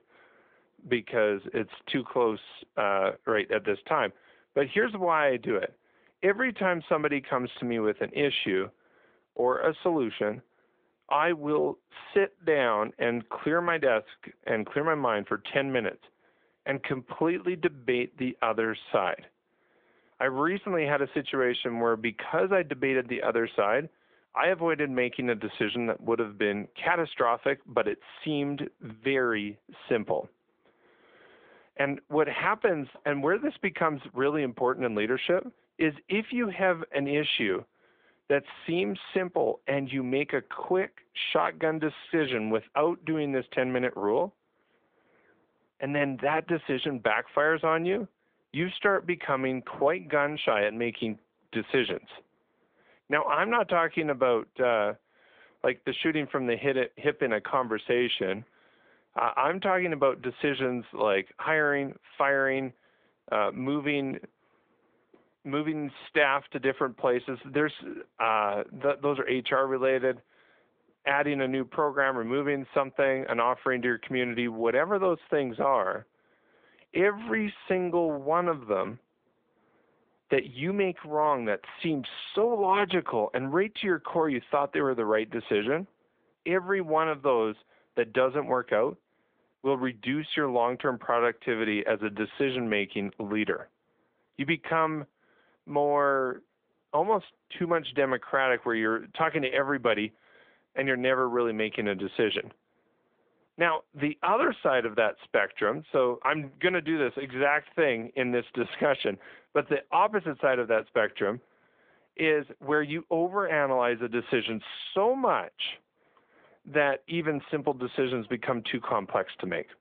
because it's too close uh, right at this time. But here's why I do it. Every time somebody comes to me with an issue or a solution, I will sit down and clear my desk and clear my mind for 10 minutes and completely debate the other side. I recently had a situation where, because I debated the other side, I avoided making a decision that would have been catastrophic, but it seemed very simple. And what happens, and where this becomes really important in leadership, is if you have an issue. That seems simple, and you make a quick shotgun decision without doing this 10 minute rule, and then that decision backfires on you, you start becoming quite gun shy at making decisions. Now, I'm not talking about uh, like the shooting from the hip in a conversation, uh, I'm talking about decisions like hiring, firing, uh, moving moving staff to different places there's uh, th- those are hr related adding a new program removing something an offering to your community whatever those things are every single one of them that you make wrong that seems so logical and right to your core you thought they were the right decision every one of those that doesn't work out will reduce your long-term productivity as a decision-making leader you become more almost too much democratic, where you're talking to everybody and you're never really making a decision. Now, the other side of that spectrum, so I'm going to do this exact thing in this discussion, but the opposite side of that spectrum is where you overanalyze a decision so much that even simple decisions become too complex to make.